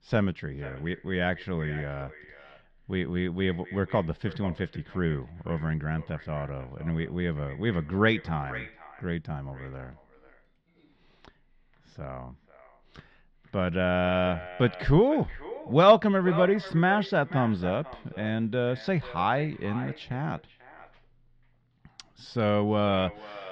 Cemetery here. We we actually uh we we we have we're called the 5150 crew over in Grand Theft Auto and we we have a we have a great time. Great time over there. So but uh but cool. Welcome everybody. Smash that thumbs up and uh say hi in the chat. So uh